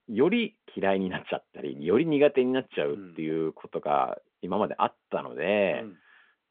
より嫌いになっちゃったりより苦手になっちゃうっていうことが今まであったので